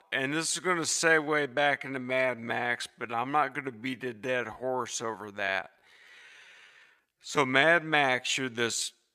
and this is going to say way back into Mad Max, but I'm not going to beat a dead horse over that. So Mad Max, you're this.